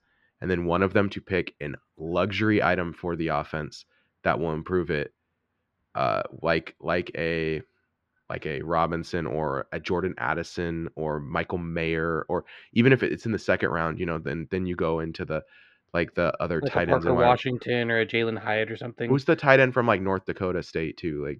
And then one of them to pick a luxury item for the offense that will improve it, uh, like like a like a Robinson or a Jordan Addison or Michael Mayer or even if it's in the second round, you know, then then you go into the like the other like tight a ends or Washington where... or a Jalen Hyatt or something. Who's the tight end from like North Dakota State too?